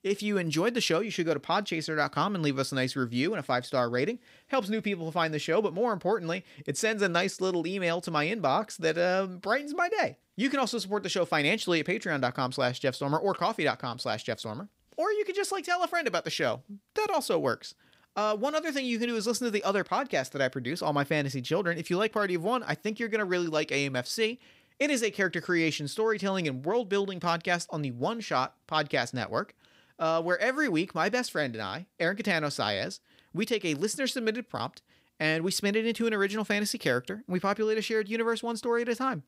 if you enjoyed the show you should go to podchaser.com and leave us a nice review and a five-star rating helps new people find the show but more importantly it sends a nice little email to my inbox that uh, brightens my day you can also support the show financially at patreon.com slash jeff Stormer or coffee.com slash jeff Stormer. Or you could just like tell a friend about the show. That also works. Uh, one other thing you can do is listen to the other podcast that I produce, All My Fantasy Children. If you like Party of One, I think you're going to really like AMFC. It is a character creation, storytelling, and world building podcast on the OneShot Podcast Network, uh, where every week, my best friend and I, Aaron Catano-Saez, we take a listener submitted prompt and we spin it into an original fantasy character. and We populate a shared universe one story at a time.